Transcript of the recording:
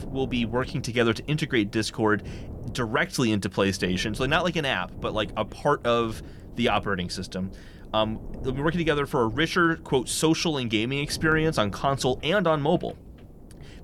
will be working together to integrate Discord directly into PlayStation. So, not like an app, but like a part of the operating system. Um, they'll be working together for a richer, quote, social and gaming experience on console and on mobile.